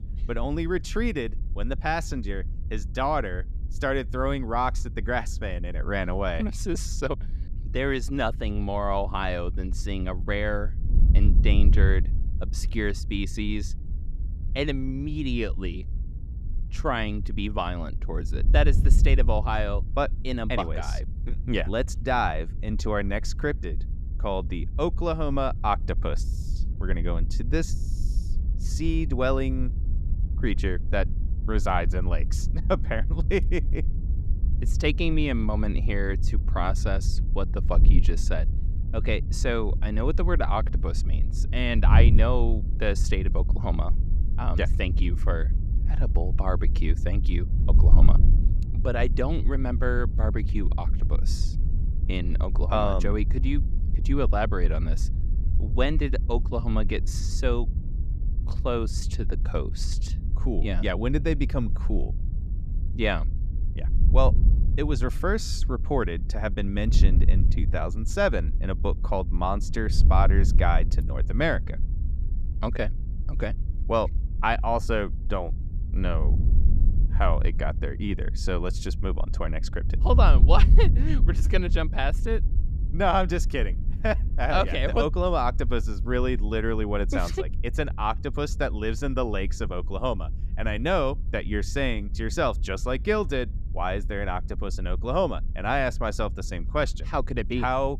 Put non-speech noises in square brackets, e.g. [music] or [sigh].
but only retreated when the passenger, his daughter, started throwing rocks at the grassman and it ran away. This is so there is nothing more Ohio than seeing a rare, endangered, obscure species and immediately trying to be violent towards it that is the state of ohio but in a way yeah let's dive into our next cryptid called the oklahoma octopus we're going to go into this sea-dwelling creature that resides in lakes apparently [laughs] it's taking me a moment here to process what the fuck you just said okay so i know what the word octopus means and i know the state of oklahoma um, yeah. thank you for barbecue. thank you, oklahoma. but i don't remember barbecue octopus in oklahoma. Um, joey, could you, could you elaborate on this? when did oklahoma get so close to the coast? cool. Yeah. yeah, when did they become cool? yeah, yeah. well, it was first reported to have been mentioned in 2007 in a book called monster spotter's guide to north america. okay. okay. well, i also don't know how it got there either so let's just move on to our next script hold on what we're just gonna jump past it no I'm just kidding [laughs] okay the well... Oklahoma octopus is really literally what it sounds like [laughs] it's an octopus that lives in the lakes of Oklahoma and I know that you're saying to yourself just like Gil did why is there an octopus in Oklahoma and I asked myself the same question how could it be how